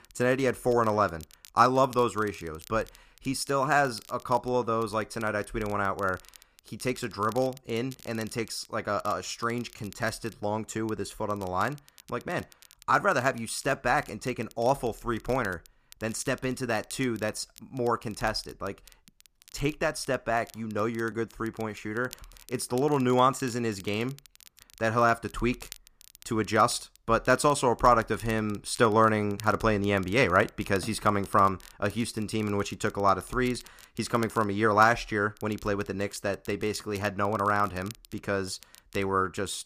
Tonight he had 4 and 11. I love those ratios, but he still has a couple of those. Like tonight I tweeted one out where he takes a dribble in and then takes like a, a strange contested long two with his foot on the line. I'm like, man, I'd rather have you step back and take an awful three pointer than step into that two that's more contested. Like, take that step back. You know, you're a good three point shooter. It's the little nuances in his game that he'll have to tweak. To adjust, but that's also a product of him still learning how to play in the NBA, right? Because he's coming from a Houston team in which he took a lot of threes. He's coming from a year last year when he played with the Knicks that they basically had no one around him because they were just,